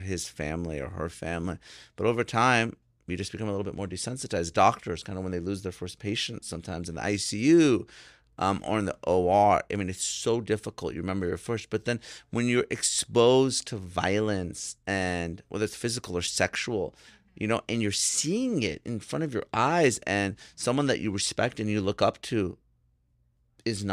his family or her family. But over time, you just become a little bit more desensitized. Doctors, kind of, when they lose their first patient, sometimes in the ICU, um, or in the OR. I mean, it's so difficult. You remember your first. But then, when you're exposed to violence and whether it's physical or sexual, you know, and you're seeing it in front of your eyes and someone that you respect and you look up to is